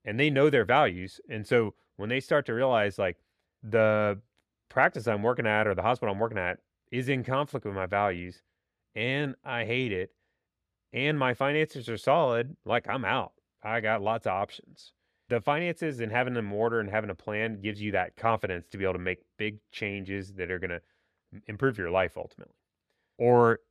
and they know their values. And so when they start to realize, like, the practice I'm working at or the hospital I'm working at is in conflict with my values and I hate it and my finances are solid, like, I'm out. I got lots of options. The finances and having them order and having a plan gives you that confidence to be able to make big changes that are going to improve your life ultimately, or